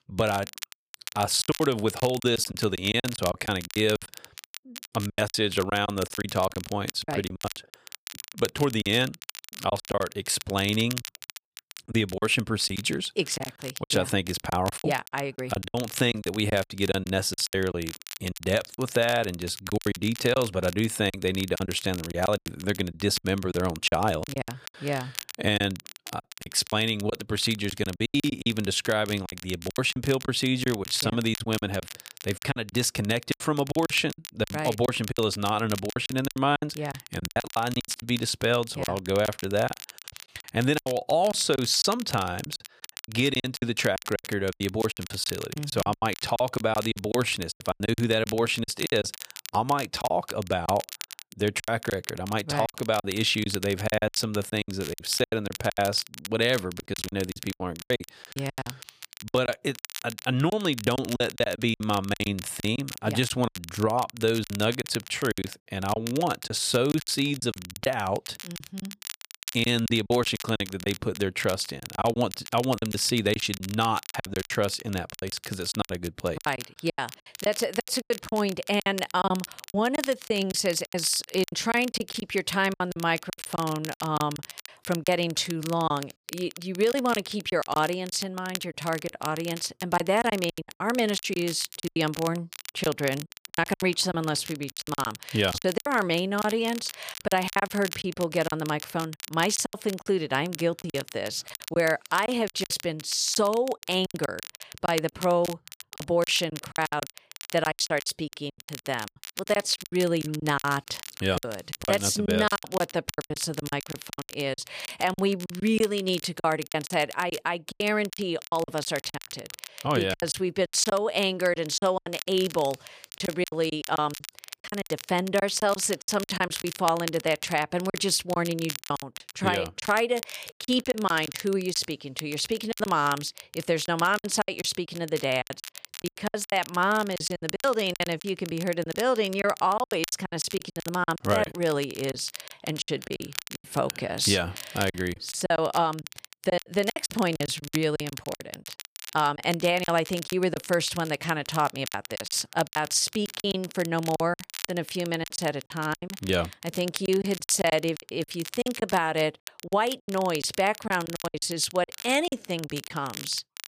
but i i sort of withhold this until the end so i'll kind of give a message around the three talking points right. pretty much but toward the end i'll start explaining the abortion procedures, exactly, which yeah. I think is powerful. Yeah, I agree. I don't think that we have to get unnecessarily in depth with that and just gory details, but I do think they need to understand the reality that they're going to dismember their own child. Yeah, yeah, and uh, explaining what the procedure is going to be, even describing like the abortion pill procedure, which some yeah. of these women have they've kind of disconnected from abortion, the right. abortion pill is not an abortion in their minds, yeah, and that line needs to be dispelled. So yeah. I'll go after that. And then I will also sometimes get into the track record of the abortion facility. Mm-hmm. So I might talk about the abortionist. If I know who that abortionist is, I might talk about their track record. I might right. talk about the issues that they've had, some of the things that they've said in their past, whatever, because we know these people aren't great. Yeah. But I, it, I, I normally don't let that be my main theme. I yeah. just want to drop those nuggets of truth and I want to sow seeds of doubt. Mm hmm. In the abortion clinic that they put their trust in, I want to, I want them to see they should not have their trust in that place because it's not a good place. Right? Yeah, that's a, that's a good point. And um, one of the things is as, as in trying to keep your time on the microphone um, from getting too long, you, you really want to keep your audience in mind, your target audience, and by that I mean our ministry is to the unborn children. We're not going to reach them unless we reach the mom. Yeah. So they're our main audience, but I have heard people get on the microphone, myself included. I'm guilty of this, where I have just been so angered by the pro abortion crowd that I start speaking to them. Well, that's really not yeah, good. That's not, not what the purpose of the microphone is, and we really need to guard against that. I, I guarantee all of us are tempted, oh, because yeah. we've been so angered and so unable to really um, kind of defend ourselves that sometimes we fall into that trap. And we're just warning you: don't try yeah. try to keep in mind who you're speaking to. You're speaking to the moms. If there's no mom in sight, you're speaking to the dads. Because that mom is in the building, and if you can be heard in the building, you're always kind of speaking to the mom. Right. That really is and should be your focus. Yeah, I agree. So um, the the next point is really important. Um, and Daniel, I think you were the first one that kind of taught me about this about speaking for no more than a few minutes at a time. Yeah, I think you had said if if you think about it, white noise, background noise, is what anything becomes.